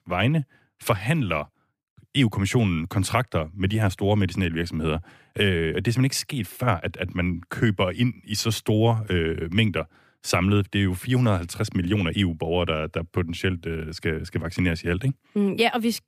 vegne forhandler, EU-kommissionen kontrakter med de her store medicinale virksomheder. Øh, det er simpelthen ikke sket før, at at man køber ind i så store øh, mængder samlet. Det er jo 450 millioner EU-borgere, der, der potentielt øh, skal, skal vaccineres i alt, ikke? Mm, ja, og vi